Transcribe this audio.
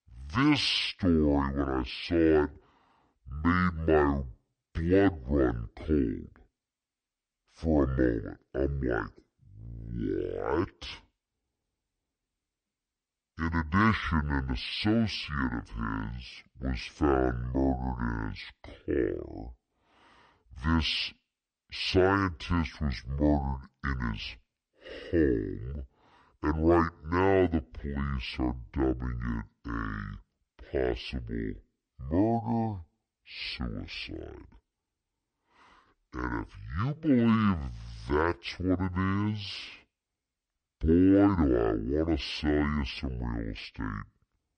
This story, when I saw it, made my blood run cold for a moment. I'm like, what? In addition, an associate of his was found murdered in his car. This Scientist was murdered in his home. And right now, the police are dubbing it a possible murder suicide. And if you believe that's what it is, boy, do I want to sell you some real estate